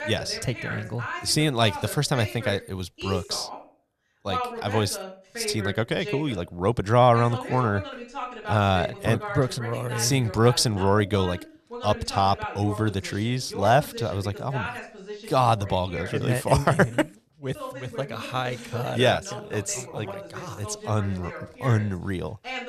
yes take the angle seeing like the first time i think I it was brooks like i've always seen like okay cool you like rope a draw around the corner uh like Bro- and brooks and rory seeing yeah. brooks and rory go like up top over the trees left i was like oh my god the ball goes really that, far and, and, and with with like a high cut yes like, it's oh, like oh my god it's un- unreal